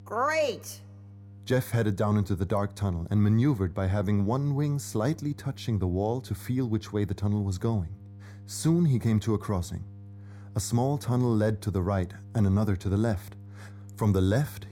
Great! Jeff headed down into the dark tunnel and maneuvered by having one wing slightly touching the wall to feel which way the tunnel was going. Soon he came to a crossing. A small tunnel led to the right and another to the left. From the left,